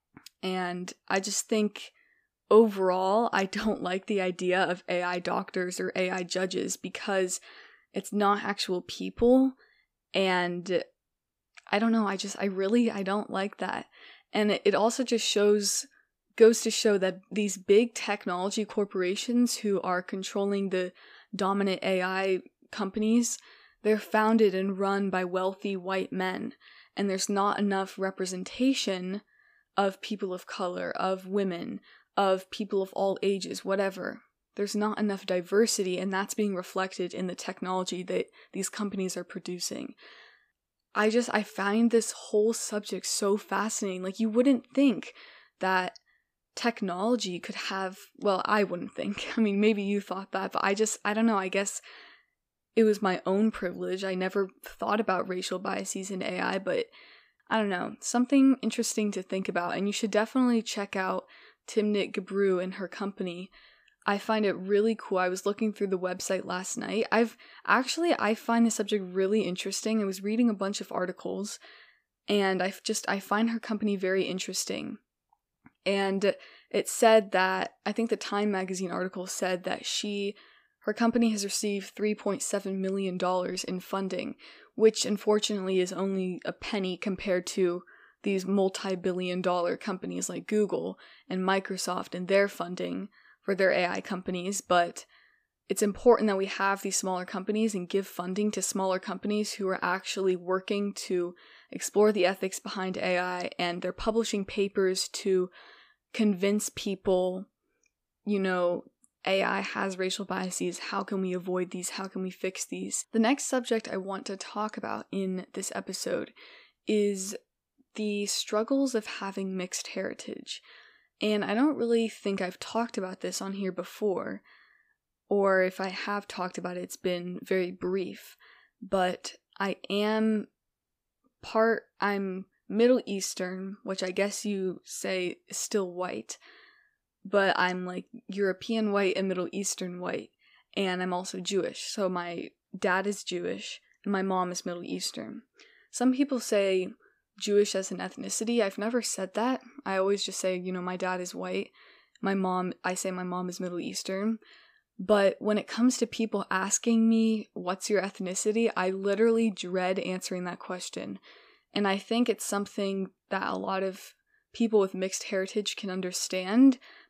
And I just think overall, I don't like the idea of AI doctors or AI judges because it's not actual people. And I don't know I just I really I don't like that and it also just shows goes to show that these big technology corporations who are controlling the dominant AI companies they're founded and run by wealthy white men and there's not enough representation of people of color of women of people of all ages whatever there's not enough diversity and that's being reflected in the technology that these companies are producing I just I find this whole subject so fascinating like you wouldn't think that technology could have well I wouldn't think I mean maybe you thought that but I just I don't know I guess it was my own privilege I never thought about racial biases in AI but I don't know something interesting to think about and you should definitely check out Timnit Gebru and her company I find it really cool. I was looking through the website last night. I've actually I find the subject really interesting. I was reading a bunch of articles, and I just I find her company very interesting. And it said that I think the Time magazine article said that she her company has received $3.7 million in funding, which unfortunately is only a penny compared to these multi-billion dollar companies like Google and Microsoft and their funding. Or their AI companies, but it's important that we have these smaller companies and give funding to smaller companies who are actually working to explore the ethics behind AI and they're publishing papers to convince people, you know, AI has racial biases. How can we avoid these? How can we fix these? The next subject I want to talk about in this episode is the struggles of having mixed heritage. And I don't really think I've talked about this on here before, or if I have talked about it, it's been very brief. But I am part, I'm Middle Eastern, which I guess you say is still white, but I'm like European white and Middle Eastern white, and I'm also Jewish. So my dad is Jewish, and my mom is Middle Eastern. Some people say, Jewish as an ethnicity. I've never said that. I always just say, you know, my dad is white. My mom, I say my mom is Middle Eastern. But when it comes to people asking me, what's your ethnicity? I literally dread answering that question. And I think it's something that a lot of people with mixed heritage can understand